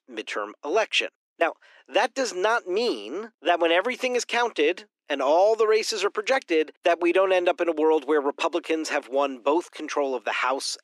midterm election. Now, that does not mean that when everything is counted and all the races are projected that we don't end up in a world where Republicans have won both control of the House